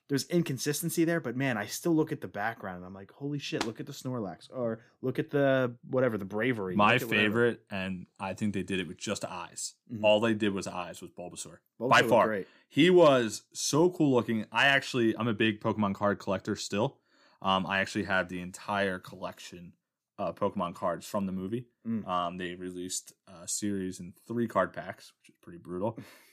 there's inconsistency there, but man, I still look at the background and I'm like, holy shit, look at the Snorlax or look at the whatever, the Bravery. My favorite, whatever. and I think they did it with just eyes. Mm-hmm. All they did was eyes was Bulbasaur. Bulbasaur By far. Great. He was so cool looking. I actually, I'm a big Pokemon card collector still. Um, I actually have the entire collection of Pokemon cards from the movie. Mm. Um, they released a series in three card packs, which is pretty brutal.